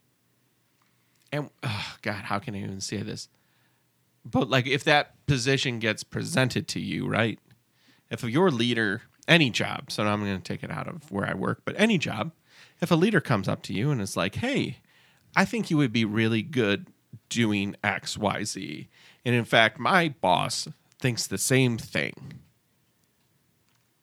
and oh God, how can I even say this? But like, if that position gets presented to you, right? If your leader, any job, so now I'm going to take it out of where I work, but any job, if a leader comes up to you and is like, hey, I think you would be really good doing X, Y, Z. And in fact, my boss thinks the same thing